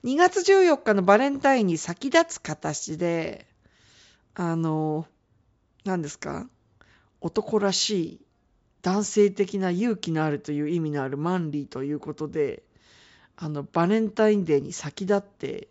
2月14日のバレンタインに先立つ形であの何ですか男らしい男性的な勇気のあるという意味のあるマンリーということであのバレンタインデーに先立って